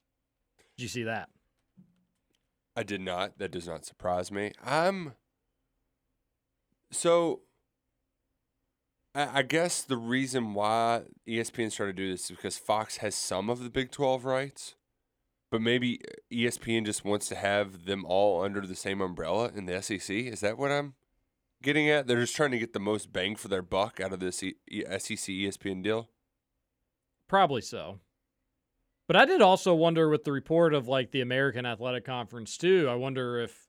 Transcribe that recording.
you see that i did not that does not surprise me i'm so i guess the reason why espn started trying to do this is because fox has some of the big 12 rights, but maybe espn just wants to have them all under the same umbrella in the sec. is that what i'm getting at? they're just trying to get the most bang for their buck out of this e- sec-espn deal? probably so. but i did also wonder with the report of like the american athletic conference too, i wonder if,